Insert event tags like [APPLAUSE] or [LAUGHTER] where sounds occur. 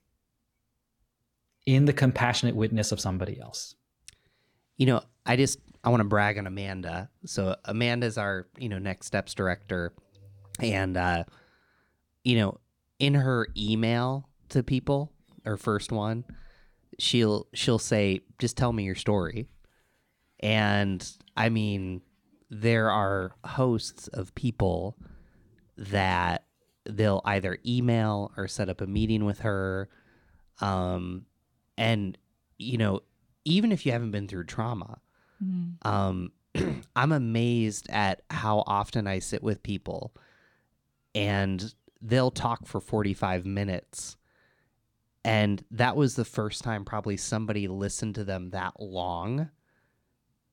in the compassionate witness of somebody else. You know, I just I want to brag on Amanda. So Amanda's our you know Next Steps director, and uh, you know, in her email to people, her first one she'll she'll say just tell me your story and i mean there are hosts of people that they'll either email or set up a meeting with her um and you know even if you haven't been through trauma mm-hmm. um [CLEARS THROAT] i'm amazed at how often i sit with people and they'll talk for 45 minutes and that was the first time probably somebody listened to them that long.